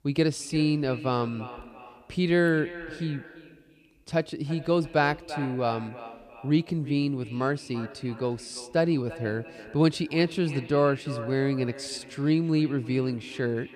we get a scene of um Peter he touch he goes back to um, reconvene with Marcy to go study with her, but when she answers the door she's wearing an extremely revealing shirt.